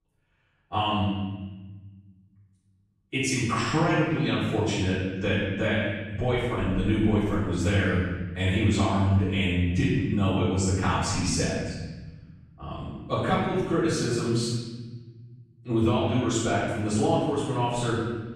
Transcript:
um, it's incredibly unfortunate that that boyfriend the new boyfriend was there and he was armed and didn't know it was the cops he says um, a couple of criticisms, with all due respect, from this law enforcement officer.